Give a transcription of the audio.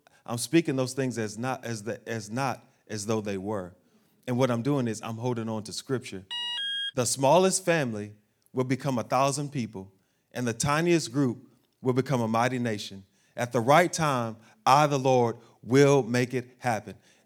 i'm speaking those things as not as, the, as not as though they were and what i'm doing is i'm holding on to scripture yeah. the smallest family will become a thousand people and the tiniest group will become a mighty nation at the right time i the lord will make it happen